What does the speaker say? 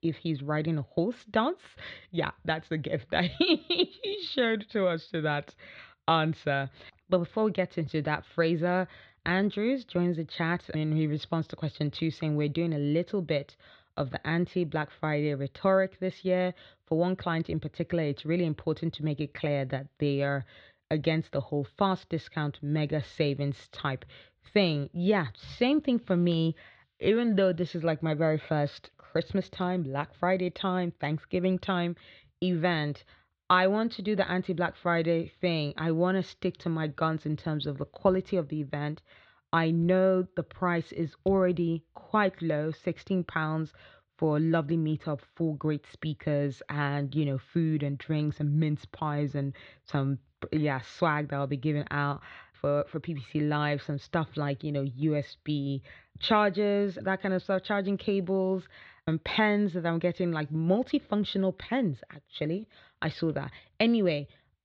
if he's riding a horse dance. Yeah, that's the gift that he showed to us to that answer. But before we get into that, Fraser Andrews joins the chat and he responds to question two saying, We're doing a little bit of the anti Black Friday rhetoric this year. For one client in particular, it's really important to make it clear that they are against the whole fast discount, mega savings type thing. Yeah, same thing for me. Even though this is like my very first Christmas time, Black Friday time, Thanksgiving time event, I want to do the anti-Black Friday thing. I want to stick to my guns in terms of the quality of the event. I know the price is already quite low—sixteen pounds for a lovely meetup, four great speakers, and you know, food and drinks and mince pies and some yeah swag that I'll be giving out. For for PPC Live, some stuff like you know, USB chargers, that kind of stuff, charging cables and pens that I'm getting, like multifunctional pens, actually. I saw that. Anyway,